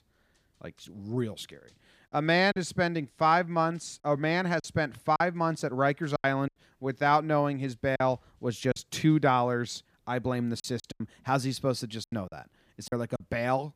like real scary. A man is spending five months, a man has spent five months at Rikers Island without knowing his bail was just two dollars i blame the system how's he supposed to just know that is there like a bail